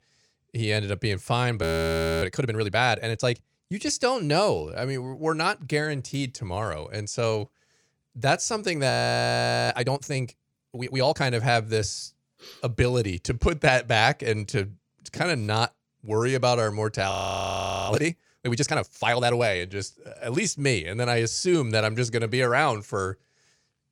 he ended up being fine but it could have been really bad and it's like you just don't know i mean we're not guaranteed tomorrow and so that's something that i don't think we we all kind of have this ability to put that back and to kind of not worry about our mortality like we just kind of file that away and just at least me and then i assume that i'm just gonna be around for